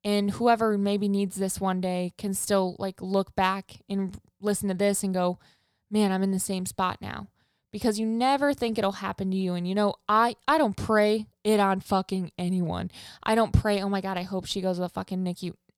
And whoever maybe needs this one day can still like look back and listen to this and go, man, I'm in the same spot now because you never think it'll happen to you and you know I I don't pray it on fucking anyone. I don't pray, "Oh my god, I hope she goes with a fucking Nikki."